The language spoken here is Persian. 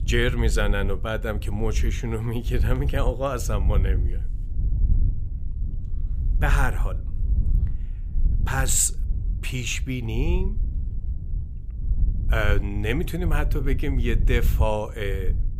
جر میزنن و بعدم که مچشون رو میگیرن میگن آقا اصلا ما نمیایم. به هر حال پس پیش بینیم نمیتونیم حتی بگیم یه دفاع